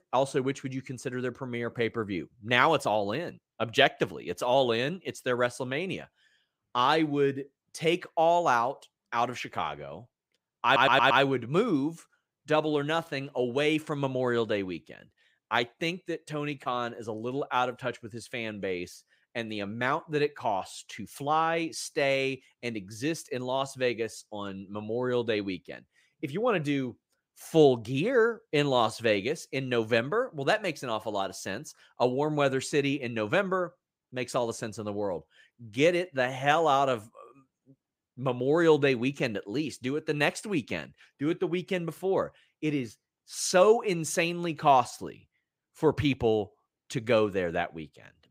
Also, which would you consider their premier pay-per-view? Now it's all in objectively it's all in it's their wrestlemania i would take all out out of chicago i would move double or nothing away from memorial day weekend i think that tony khan is a little out of touch with his fan base and the amount that it costs to fly stay and exist in las vegas on memorial day weekend if you want to do full gear in las vegas in november well that makes an awful lot of sense a warm weather city in november Makes all the sense in the world. Get it the hell out of Memorial Day weekend, at least. Do it the next weekend. Do it the weekend before. It is so insanely costly for people to go there that weekend.